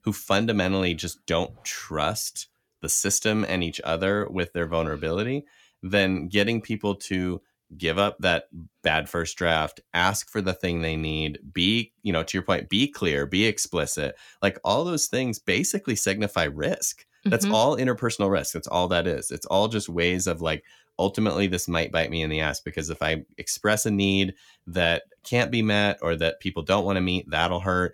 who fundamentally just don't trust the system and each other with their vulnerability then getting people to, Give up that bad first draft, ask for the thing they need, be, you know, to your point, be clear, be explicit. Like all those things basically signify risk. Mm -hmm. That's all interpersonal risk. That's all that is. It's all just ways of like, ultimately, this might bite me in the ass because if I express a need that can't be met or that people don't want to meet, that'll hurt.